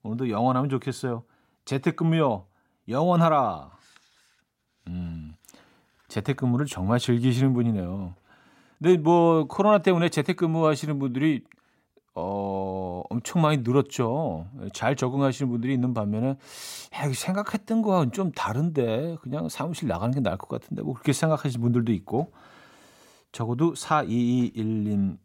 오늘도 영원하면 좋겠어요 재택근무요 영원하라 음 재택 근무를 정말 즐기시는 분이네요. 근데 뭐 코로나 때문에 재택 근무하시는 분들이 어 엄청 많이 늘었죠. 잘 적응하시는 분들이 있는 반면에 생각했던 거와는 좀 다른데 그냥 사무실 나가는 게 나을 것 같은데 뭐 그렇게 생각하시는 분들도 있고. 적어도